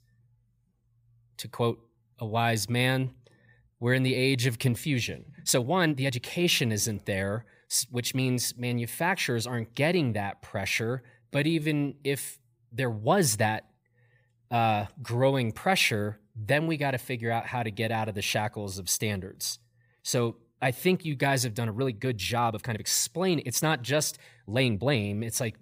to quote a wise man, we're in the age of confusion. So, one, the education isn't there, which means manufacturers aren't getting that pressure. But even if there was that uh, growing pressure, then we got to figure out how to get out of the shackles of standards. So, I think you guys have done a really good job of kind of explaining it's not just. Laying blame, it's like